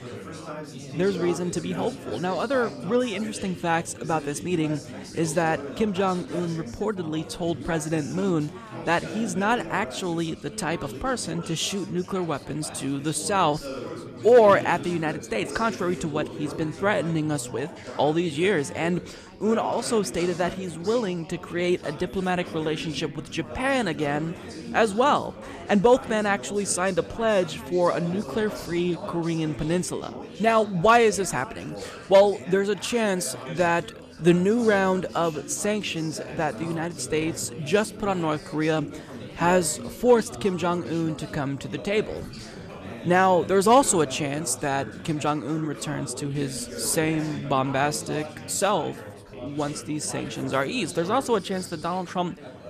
There's reason to be hopeful. Now, other really interesting facts about this meeting is that Kim Jong un reportedly told President Moon that he's not actually the type of person to shoot nuclear weapons to the South or at the United States, contrary to what he's been threatening us with all these years. And Moon also stated that he's willing to create a diplomatic relationship with Japan again. As well. And both men actually signed a pledge for a nuclear free Korean peninsula. Now, why is this happening? Well, there's a chance that the new round of sanctions that the United States just put on North Korea has forced Kim Jong un to come to the table. Now, there's also a chance that Kim Jong un returns to his same bombastic self once these sanctions are eased. There's also a chance that Donald Trump.